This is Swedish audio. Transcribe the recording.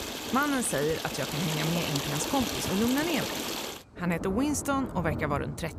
Mannen säger att jag kan hänga med in till hans kompis och lugna ner mig. Han heter Winston och verkar vara runt